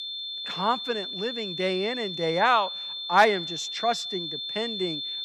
confident living day in and day out i am just trusting depending